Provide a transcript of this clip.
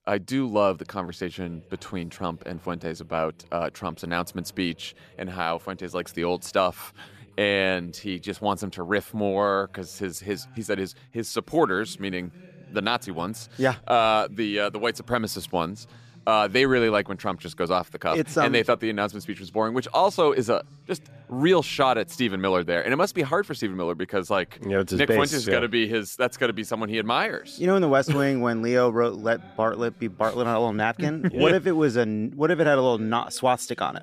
I do love the conversation between Trump and Fuentes about uh, Trump's announcement speech and how Fuentes likes the old stuff and he just wants him to riff more cuz his his he said his his supporters, meaning the Nazi ones, yeah. uh the uh, the white supremacist ones, uh, they really like when Trump just goes off the cuff. It's, um, and they thought the announcement speech was boring, which also is a just real shot at stephen miller there and it must be hard for stephen miller because like yeah, nick base, fuentes is going to be his that's going to be someone he admires you know in the west wing when leo wrote let bartlett be bartlett on a little napkin yeah. what if it was a what if it had a little not- swastika on